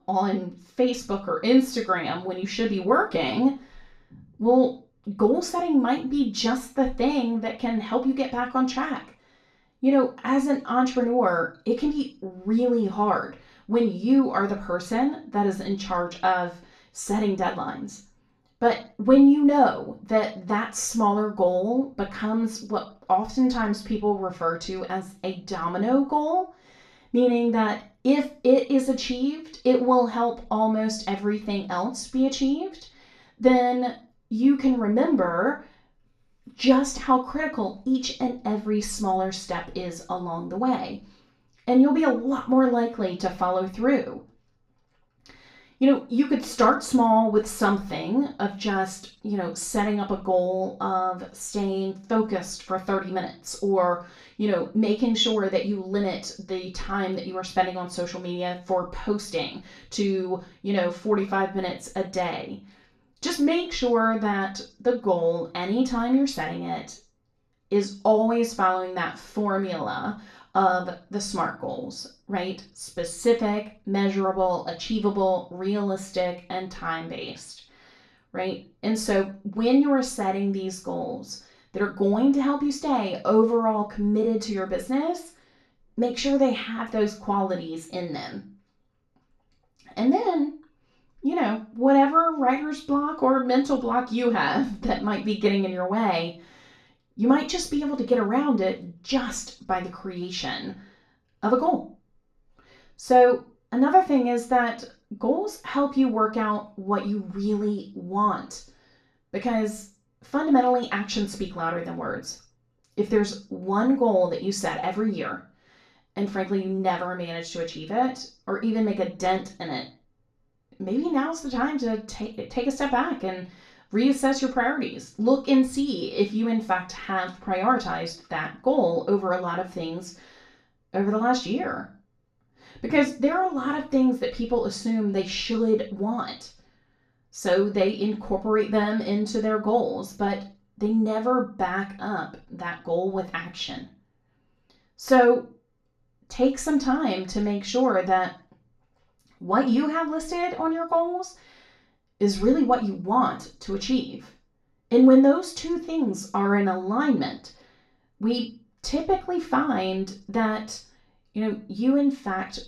on Facebook or Instagram when you should be working, well, goal setting might be just the thing that can help you get back on track. You know, as an entrepreneur, it can be really hard when you are the person that is in charge of setting deadlines. But when you know that that smaller goal becomes what oftentimes people refer to as a domino goal, Meaning that if it is achieved, it will help almost everything else be achieved. Then you can remember just how critical each and every smaller step is along the way. And you'll be a lot more likely to follow through. You know, you could start small with something of just, you know, setting up a goal of staying focused for 30 minutes or, you know, making sure that you limit the time that you are spending on social media for posting to, you know, 45 minutes a day. Just make sure that the goal, anytime you're setting it, is always following that formula of the SMART goals right specific measurable achievable realistic and time-based right and so when you're setting these goals that are going to help you stay overall committed to your business make sure they have those qualities in them and then you know whatever writer's block or mental block you have that might be getting in your way you might just be able to get around it just by the creation of a goal so, another thing is that goals help you work out what you really want because fundamentally, actions speak louder than words. If there's one goal that you set every year, and frankly, you never manage to achieve it or even make a dent in it, maybe now's the time to t- take a step back and reassess your priorities. Look and see if you, in fact, have prioritized that goal over a lot of things over the last year. Because there are a lot of things that people assume they should want. So they incorporate them into their goals, but they never back up that goal with action. So take some time to make sure that what you have listed on your goals is really what you want to achieve. And when those two things are in alignment, we typically find that. You know, you in fact